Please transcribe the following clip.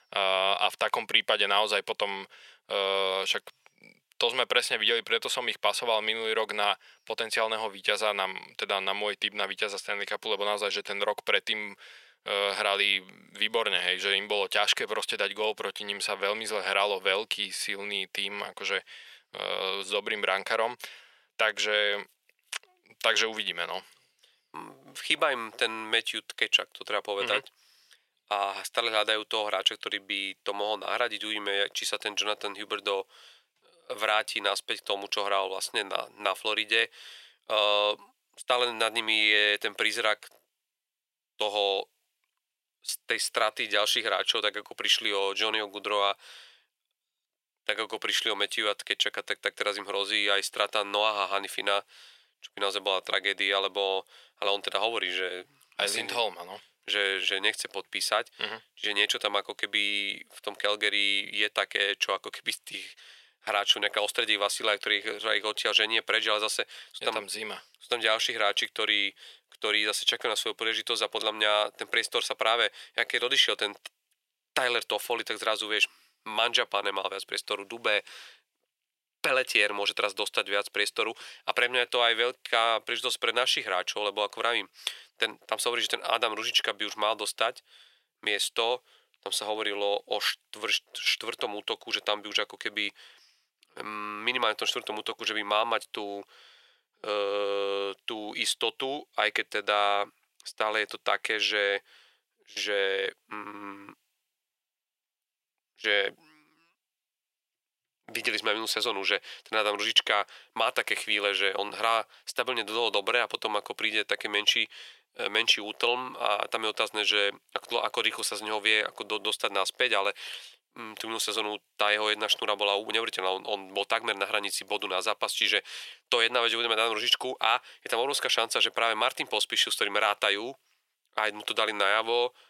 a, v takom prípade naozaj potom uh, však to sme presne videli, preto som ich pasoval minulý rok na potenciálneho víťaza, na, teda na môj typ na víťaza Stanley Cupu, lebo naozaj, že ten rok predtým uh, hrali výborne, hej, že im bolo ťažké proste dať gól, proti ním sa veľmi zle hralo veľký, silný tým, akože uh, s dobrým rankarom, takže, takže uvidíme, no. Chýba im ten Matthew Kečak, to treba povedať. Mm-hmm a stále hľadajú toho hráča, ktorý by to mohol nahradiť. Ujme, či sa ten Jonathan Huberdo vráti naspäť k tomu, čo hral vlastne na, na Floride. Uh, stále nad nimi je ten prízrak toho z tej straty ďalších hráčov, tak ako prišli o Johnnyho Gudrova, tak ako prišli o Matthew a tak, tak teraz im hrozí aj strata noha Hanifina čo by naozaj bola tragédia, alebo, Ale on teda hovorí, že... Aj Home, ano. Že, že nechce podpísať, uh-huh. že niečo tam ako keby v tom Calgary je také, čo ako keby z tých hráčov nejaká ostredie Vasilia, ktorý ich že nie ženie ale zase... Sú tam, tam zima. Sú tam ďalší hráči, ktorí, ktorí zase čakajú na svoju príležitosť a podľa mňa ten priestor sa práve, ja keď odišiel ten Tyler Toffoli, tak zrazu vieš, Manžapane mal viac priestoru, Dube peletier môže teraz dostať viac priestoru. A pre mňa je to aj veľká príždosť pre našich hráčov, lebo ako vravím, tam sa hovorí, že ten Adam Ružička by už mal dostať miesto. Tam sa hovorilo o štvr, štvrtom útoku, že tam by už ako keby mm, minimálne v tom štvrtom útoku, že by mal mať tú e, tú istotu, aj keď teda stále je to také, že že, mm, že videli sme aj minulú sezónu, že ten Adam Ružička má také chvíle, že on hrá stabilne do toho dobre a potom ako príde taký menší, menší útlm a tam je otázne, že ako, ako, rýchlo sa z neho vie ako do, dostať naspäť, ale mm, tú minulú sezónu tá jeho jedna šnúra bola neuveriteľná, on, on, bol takmer na hranici bodu na zápas, čiže to je jedna vec, že budeme mať Ružičku a je tam obrovská šanca, že práve Martin Pospíšil, s ktorým rátajú, aj mu to dali najavo,